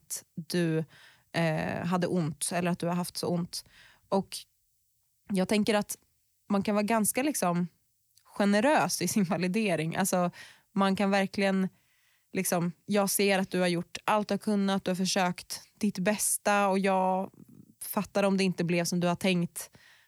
du eh, hade ont, eller att du har haft så ont. Och jag tänker att man kan vara ganska liksom, generös i sin validering. Alltså, man kan verkligen, liksom, jag ser att du har gjort allt du har kunnat, du har försökt ditt bästa och jag fattar om det inte blev som du har tänkt.